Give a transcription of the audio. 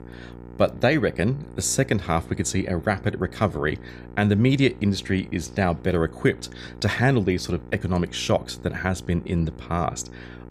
but they reckon the second half we could see a rapid recovery, and the media industry is now better equipped to handle these sort of economic shocks than it has been in the past.